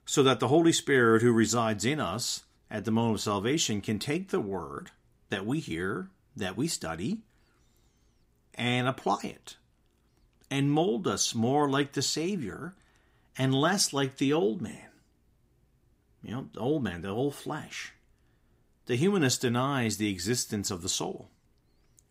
so that the Holy Spirit, who resides in us at the moment of salvation, can take the Word that we hear, that we study, and apply it and mold us more like the Savior and less like the old man. You know, the old man, the old flesh. The humanist denies the existence of the soul.